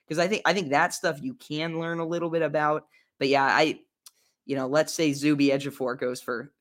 I think I think that stuff you can learn a little bit about. But yeah, I you know, let's say Zuby four goes for